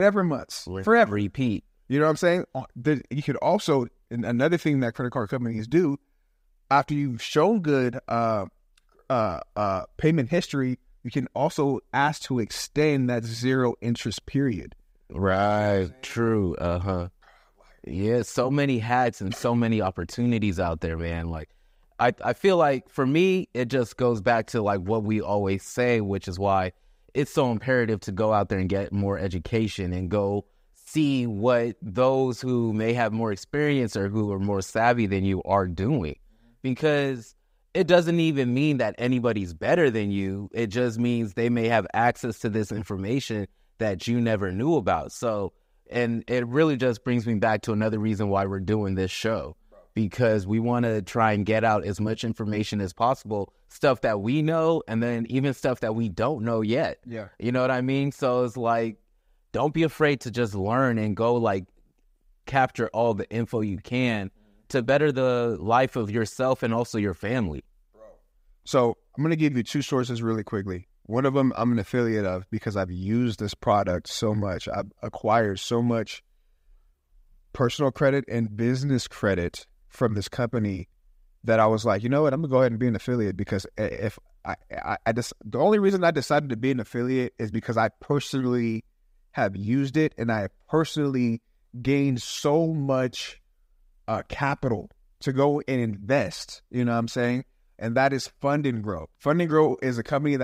months. With forever repeat. You know what I'm saying? You could also and another thing that credit card companies do after you've shown good uh uh uh payment history, you can also ask to extend that zero interest period. Right, you know true. Uh-huh. Yeah, so many hats and so many opportunities out there, man. Like I I feel like for me it just goes back to like what we always say, which is why it's so imperative to go out there and get more education and go See what those who may have more experience or who are more savvy than you are doing, because it doesn't even mean that anybody's better than you, it just means they may have access to this information that you never knew about, so and it really just brings me back to another reason why we're doing this show because we want to try and get out as much information as possible, stuff that we know and then even stuff that we don't know yet, yeah, you know what I mean, so it's like don't be afraid to just learn and go like capture all the info you can to better the life of yourself and also your family so i'm going to give you two sources really quickly one of them i'm an affiliate of because i've used this product so much i've acquired so much personal credit and business credit from this company that i was like you know what i'm going to go ahead and be an affiliate because if i just I, I des- the only reason i decided to be an affiliate is because i personally have used it and I have personally gained so much uh, capital to go and invest. You know what I'm saying? And that is Fund and Grow. Fund and Grow is a company